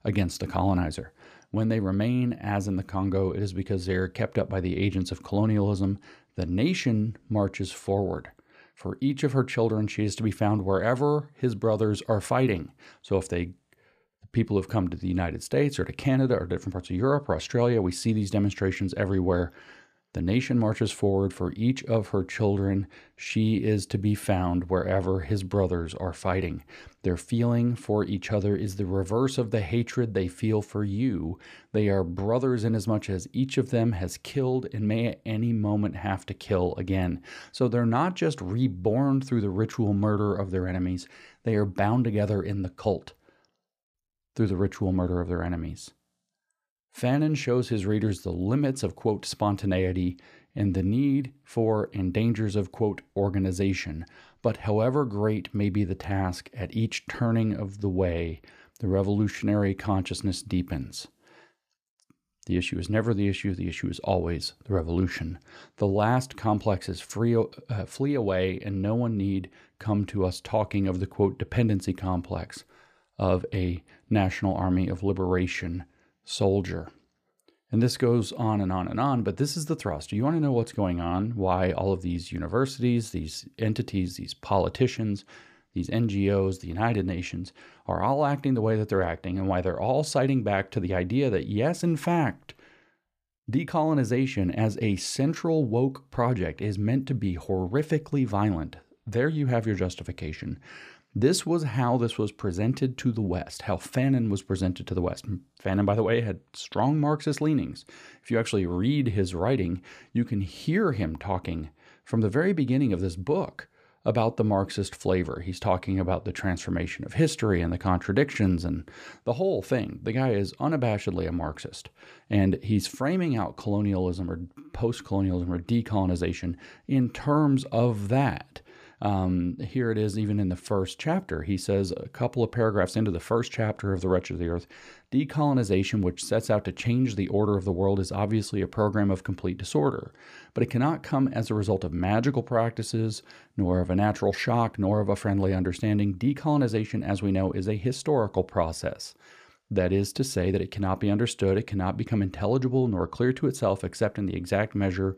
against the colonizer. When they remain, as in the Congo, it is because they are kept up by the agents of colonialism. The nation marches forward. For each of her children, she is to be found wherever his brothers are fighting. So if they, the people who have come to the United States or to Canada or different parts of Europe or Australia, we see these demonstrations everywhere. The nation marches forward for each of her children. She is to be found wherever his brothers are fighting. Their feeling for each other is the reverse of the hatred they feel for you. They are brothers inasmuch as each of them has killed and may at any moment have to kill again. So they're not just reborn through the ritual murder of their enemies, they are bound together in the cult through the ritual murder of their enemies. Fannin shows his readers the limits of quote spontaneity and the need for and dangers of quote, "organization," but however great may be the task, at each turning of the way, the revolutionary consciousness deepens. The issue is never the issue. the issue is always the revolution. The last complexes uh, flee away, and no one need come to us talking of the quote "dependency complex of a national army of liberation, soldier." And this goes on and on and on, but this is the thrust. You want to know what's going on, why all of these universities, these entities, these politicians, these NGOs, the United Nations are all acting the way that they're acting, and why they're all citing back to the idea that, yes, in fact, decolonization as a central woke project is meant to be horrifically violent. There you have your justification. This was how this was presented to the West, how Fanon was presented to the West. Fanon, by the way, had strong Marxist leanings. If you actually read his writing, you can hear him talking from the very beginning of this book about the Marxist flavor. He's talking about the transformation of history and the contradictions and the whole thing. The guy is unabashedly a Marxist, and he's framing out colonialism or post colonialism or decolonization in terms of that. Um here it is even in the first chapter he says a couple of paragraphs into the first chapter of the wretched of the earth decolonization which sets out to change the order of the world is obviously a program of complete disorder but it cannot come as a result of magical practices nor of a natural shock nor of a friendly understanding decolonization as we know is a historical process that is to say, that it cannot be understood, it cannot become intelligible nor clear to itself, except in the exact measure